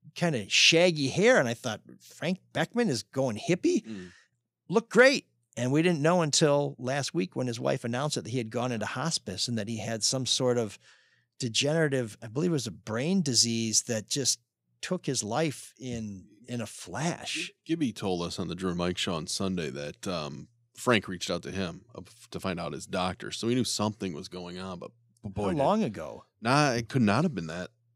kind of shaggy hair and i thought frank beckman is going hippie mm. look great and we didn't know until last week when his wife announced that he had gone into hospice and that he had some sort of degenerative i believe it was a brain disease that just took his life in in a flash gibby told us on the drew mike show on sunday that um, frank reached out to him to find out his doctor so he knew something was going on but How boy long it. ago nah it could not have been that